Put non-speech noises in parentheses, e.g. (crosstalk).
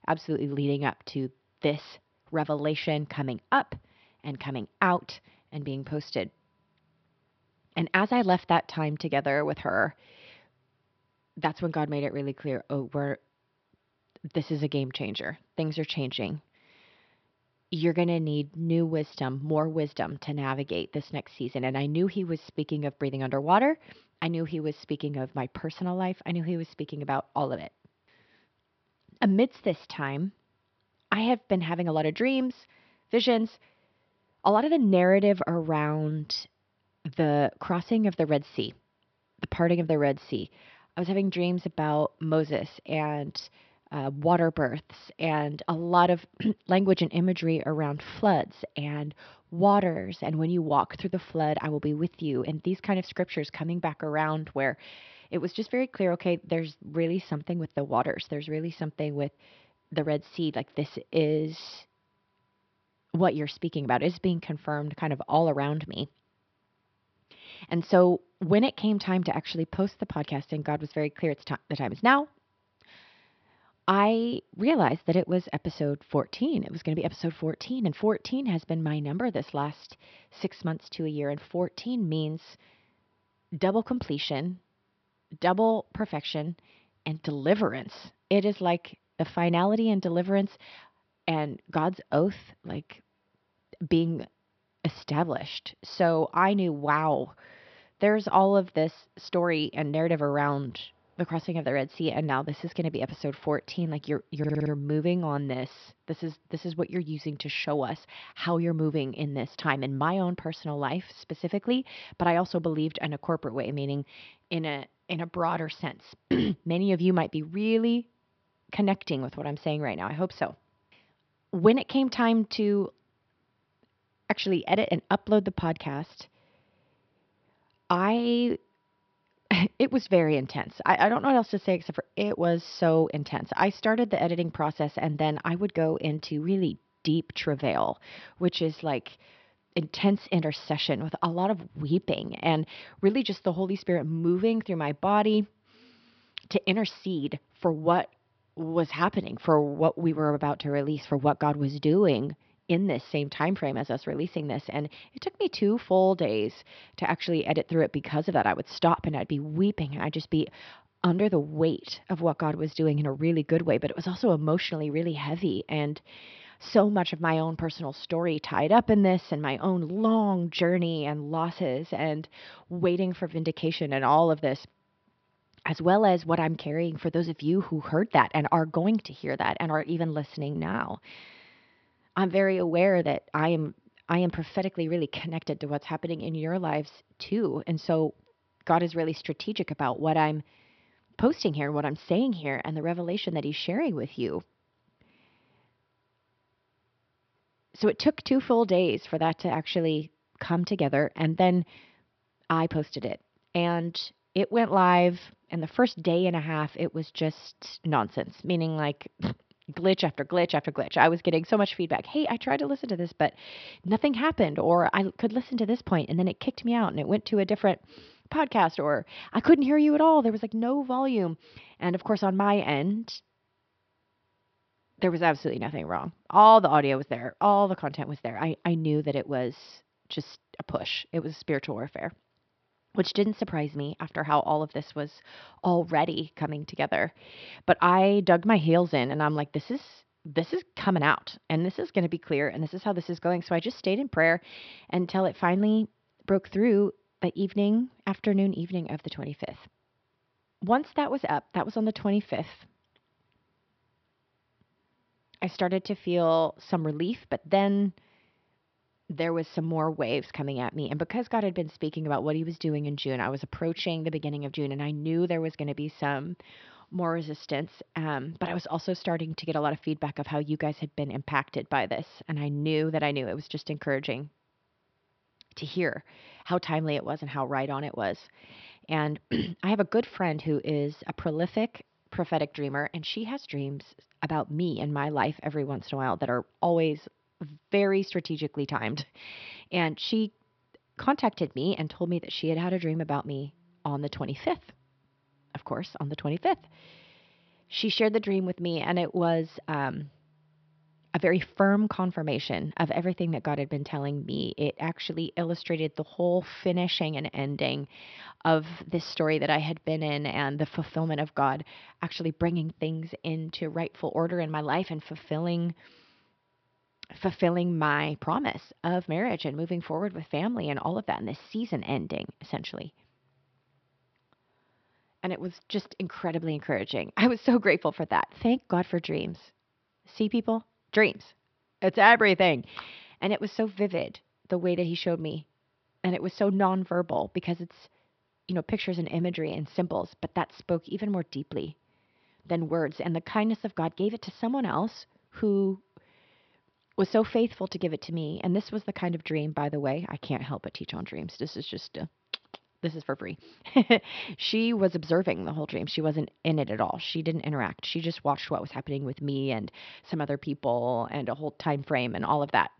absolutely leading up to this revelation coming up and coming out and being posted and as i left that time together with her that's when god made it really clear oh we're this is a game changer things are changing you're gonna need new wisdom more wisdom to navigate this next season and i knew he was speaking of breathing underwater i knew he was speaking of my personal life i knew he was speaking about all of it amidst this time i have been having a lot of dreams visions a lot of the narrative around the crossing of the Red Sea, the parting of the Red Sea. I was having dreams about Moses and uh, water births, and a lot of (clears throat) language and imagery around floods and waters. And when you walk through the flood, I will be with you. And these kind of scriptures coming back around, where it was just very clear okay, there's really something with the waters, there's really something with the Red Sea. Like this is what you're speaking about, it's being confirmed kind of all around me. And so, when it came time to actually post the podcast and God was very clear, it's time, the time is now. I realized that it was episode 14. It was going to be episode 14. And 14 has been my number this last six months to a year. And 14 means double completion, double perfection, and deliverance. It is like the finality and deliverance and God's oath, like being established. So, I knew, wow. There's all of this story and narrative around the crossing of the Red Sea. And now this is going to be episode 14. Like you're, you're moving on this. This is, this is what you're using to show us how you're moving in this time in my own personal life specifically. But I also believed in a corporate way, meaning in a in a broader sense. (clears throat) Many of you might be really connecting with what I'm saying right now. I hope so. When it came time to actually edit and upload the podcast, I, it was very intense. I, I don't know what else to say except for it was so intense. I started the editing process and then I would go into really deep travail, which is like intense intercession with a lot of weeping and really just the Holy Spirit moving through my body to intercede for what was happening, for what we were about to release, for what God was doing. In this same time frame as us releasing this. And it took me two full days to actually edit through it because of that. I would stop and I'd be weeping and I'd just be under the weight of what God was doing in a really good way. But it was also emotionally really heavy. And so much of my own personal story tied up in this and my own long journey and losses and waiting for vindication and all of this, as well as what I'm carrying for those of you who heard that and are going to hear that and are even listening now. I'm very aware that I am I am prophetically really connected to what's happening in your lives too. And so God is really strategic about what I'm posting here, what I'm saying here and the revelation that he's sharing with you. So it took two full days for that to actually come together and then I posted it. And it went live and the first day and a half it was just nonsense, meaning like (laughs) Glitch after glitch after glitch. I was getting so much feedback. Hey, I tried to listen to this, but nothing happened, or I could listen to this point, and then it kicked me out and it went to a different podcast, or I couldn't hear you at all. There was like no volume. And of course, on my end, there was absolutely nothing wrong. All the audio was there, all the content was there. I, I knew that it was just a push, it was a spiritual warfare which didn't surprise me after how all of this was already coming together but i dug my heels in and i'm like this is this is coming out and this is going to be clear and this is how this is going so i just stayed in prayer until it finally broke through the evening afternoon evening of the 25th once that was up that was on the 25th i started to feel some relief but then there was some more waves coming at me and because god had been speaking about what he was doing in june i was approaching the beginning of june and i knew there was going to be some more resistance um, but i was also starting to get a lot of feedback of how you guys had been impacted by this and i knew that i knew it was just encouraging to hear how timely it was and how right on it was and (clears throat) i have a good friend who is a prolific prophetic dreamer and she has dreams about me and my life every once in a while that are always very strategically timed. And she contacted me and told me that she had had a dream about me on the 25th. Of course, on the 25th. She shared the dream with me, and it was um, a very firm confirmation of everything that God had been telling me. It actually illustrated the whole finishing and ending of this story that I had been in and the fulfillment of God actually bringing things into rightful order in my life and fulfilling. Fulfilling my promise of marriage and moving forward with family and all of that, and this season ending, essentially. And it was just incredibly encouraging. I was so grateful for that. Thank God for dreams. See, people, dreams. It's everything. And it was so vivid, the way that he showed me. And it was so nonverbal because it's, you know, pictures and imagery and symbols, but that spoke even more deeply than words. And the kindness of God gave it to someone else who was so faithful to give it to me and this was the kind of dream by the way I can't help but teach on dreams this is just a, this is for free (laughs) she was observing the whole dream she wasn't in it at all she didn't interact she just watched what was happening with me and some other people and a whole time frame and all of that